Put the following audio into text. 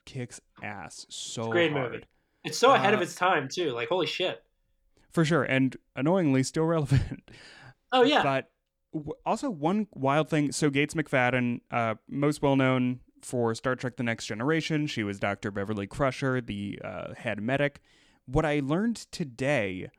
kicks ass. So it's a great hard. movie. It's so uh, ahead of its time too. Like, holy shit! For sure, and annoyingly still relevant. oh yeah. But also one wild thing. So Gates McFadden, uh, most well known for Star Trek: The Next Generation, she was Doctor Beverly Crusher, the uh, head medic. What I learned today